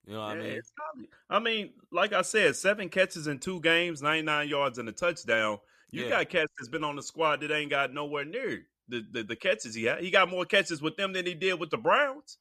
what yeah, I mean? Not- I mean, like I said, seven catches in two games, ninety nine yards and a touchdown. You yeah. got catches that's been on the squad that ain't got nowhere near the, the the catches he had. He got more catches with them than he did with the Browns.